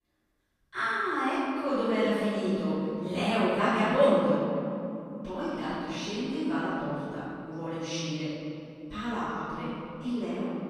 Ah, ecco dov'era finito. Leo vagabondo. Poi il gatto scende e va alla porta. Vuole uscire. Paola apre e Leo